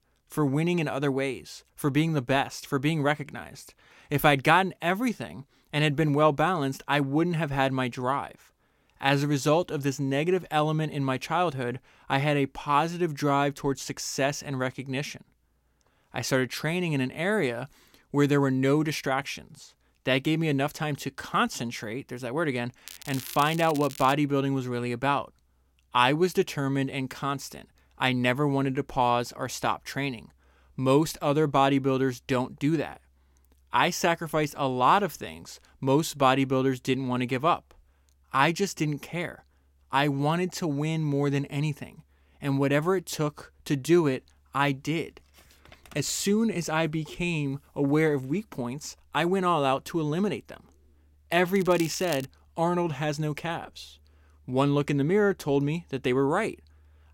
for winning in other ways, for being the best, for being recognized. If I'd gotten everything and had been well balanced, I wouldn't have had my drive. As a result of this negative element in my childhood, I had a positive drive towards success and recognition. I started training in an area where there were no distractions. That gave me enough time to concentrate, there's that word again, and find out what bodybuilding was really about. I was determined and constant. I never wanted to pause or stop training. Most other bodybuilders don't do that. I sacrificed a lot of things. Most bodybuilders didn't want to give up. I just didn't care. I wanted to win more than anything. And whatever it took to do it, I did. As soon as I became aware of weak points, I went all out to eliminate them. Everybody said, Arnold has no calves. One look in the mirror told me that they were right.